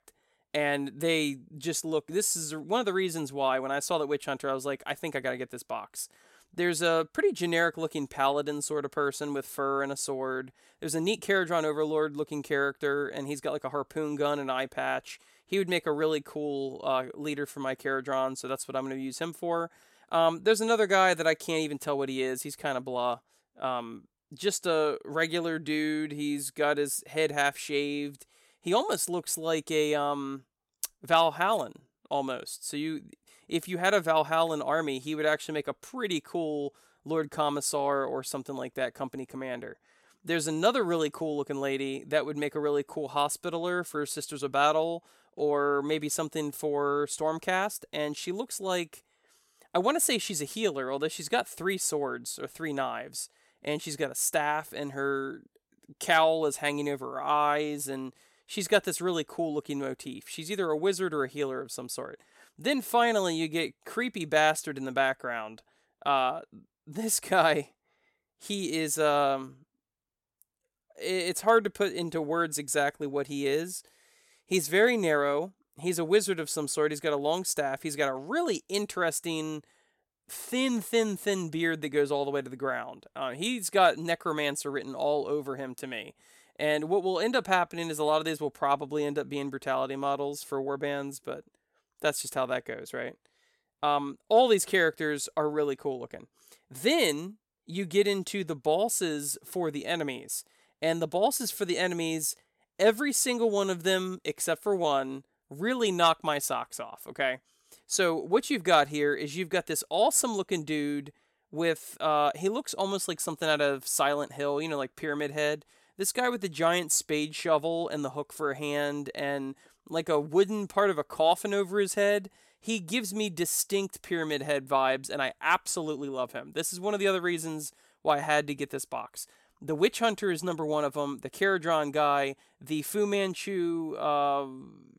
and they just look this is one of the reasons why when i saw the witch hunter i was like i think i gotta get this box there's a pretty generic-looking paladin sort of person with fur and a sword. There's a neat Caradron Overlord-looking character, and he's got like a harpoon gun and eye patch. He would make a really cool uh, leader for my Caradron, so that's what I'm going to use him for. Um, there's another guy that I can't even tell what he is. He's kind of blah, um, just a regular dude. He's got his head half shaved. He almost looks like a um, Valhallan. Almost. So you, if you had a Valhalla army, he would actually make a pretty cool Lord Commissar or something like that, company commander. There's another really cool looking lady that would make a really cool Hospitaller for Sisters of Battle or maybe something for Stormcast, and she looks like, I want to say she's a healer, although she's got three swords or three knives, and she's got a staff, and her cowl is hanging over her eyes, and. She's got this really cool looking motif. She's either a wizard or a healer of some sort. Then finally, you get Creepy Bastard in the background. Uh, this guy, he is. Um, it's hard to put into words exactly what he is. He's very narrow. He's a wizard of some sort. He's got a long staff. He's got a really interesting. Thin, thin, thin beard that goes all the way to the ground. Uh, he's got Necromancer written all over him to me. And what will end up happening is a lot of these will probably end up being brutality models for Warbands, but that's just how that goes, right? Um, all these characters are really cool looking. Then you get into the bosses for the enemies. And the bosses for the enemies, every single one of them, except for one, really knock my socks off, okay? So, what you've got here is you've got this awesome looking dude with, uh, he looks almost like something out of Silent Hill, you know, like Pyramid Head. This guy with the giant spade shovel and the hook for a hand and like a wooden part of a coffin over his head, he gives me distinct Pyramid Head vibes, and I absolutely love him. This is one of the other reasons why I had to get this box. The Witch Hunter is number one of them, the Caradron guy, the Fu Manchu uh,